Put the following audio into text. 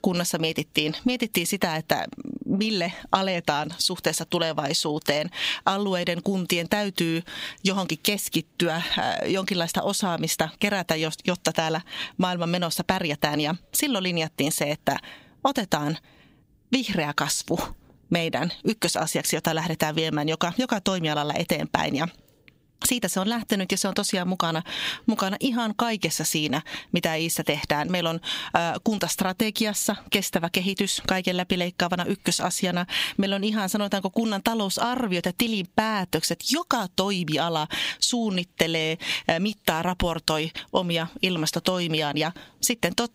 kunnassa mietittiin, mietittiin sitä, että... Mille aletaan suhteessa tulevaisuuteen alueiden kuntien täytyy johonkin keskittyä äh, jonkinlaista osaamista kerätä jotta täällä maailman menossa pärjätään ja silloin linjattiin se että otetaan vihreä kasvu meidän ykkösasiaksi jota lähdetään viemään joka joka toimialalla eteenpäin ja siitä se on lähtenyt ja se on tosiaan mukana, mukana ihan kaikessa siinä, mitä Iissä tehdään. Meillä on kuntastrategiassa kestävä kehitys kaiken läpileikkaavana ykkösasiana. Meillä on ihan sanotaanko kunnan talousarviot ja tilinpäätökset. Joka toimiala suunnittelee, mittaa, raportoi omia ilmastotoimiaan ja sitten